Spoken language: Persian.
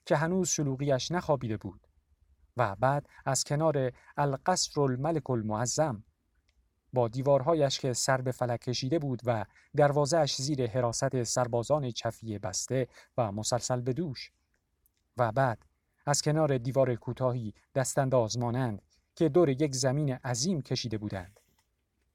که هنوز شلوغیش نخوابیده بود و بعد از کنار القصر الملک المعظم با دیوارهایش که سر به فلک کشیده بود و دروازه زیر حراست سربازان چفیه بسته و مسلسل به دوش. و بعد از کنار دیوار کوتاهی دستند مانند که دور یک زمین عظیم کشیده بودند.